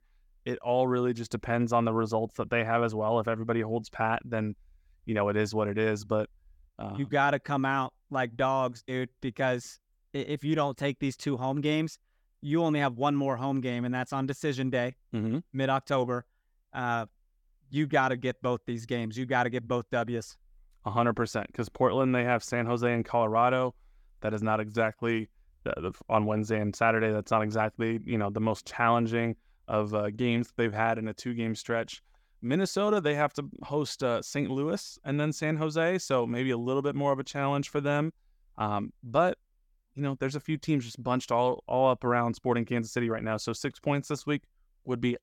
It all really just depends on the results that they have as well. If everybody holds Pat, then, you know, it is what it is. But, you got to come out like dogs dude because if you don't take these two home games you only have one more home game and that's on decision day mm-hmm. mid-october uh, you got to get both these games you got to get both w's 100% because portland they have san jose and colorado that is not exactly on wednesday and saturday that's not exactly you know the most challenging of uh, games they've had in a two game stretch minnesota they have to host uh, st louis and then san jose so maybe a little bit more of a challenge for them um, but you know there's a few teams just bunched all, all up around sporting kansas city right now so six points this week would be